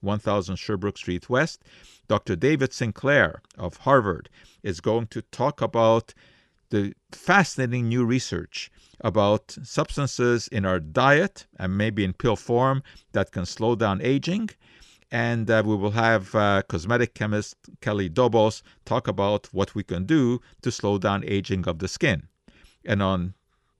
one thousand Sherbrooke Street West. Dr. David Sinclair of Harvard is going to talk about the fascinating new research about substances in our diet and maybe in pill form that can slow down aging. And uh, we will have uh, cosmetic chemist Kelly Dobos talk about what we can do to slow down aging of the skin. And on.